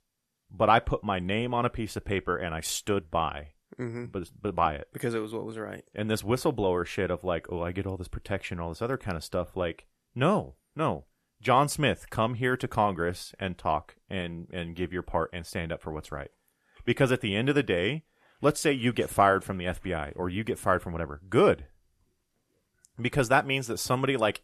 But I put my name on a piece of paper and I stood by mm-hmm. but by, by it. Because it was what was right. And this whistleblower shit of like, oh, I get all this protection, and all this other kind of stuff, like, no, no. John Smith, come here to Congress and talk and and give your part and stand up for what's right. Because at the end of the day, let's say you get fired from the FBI or you get fired from whatever. Good. Because that means that somebody like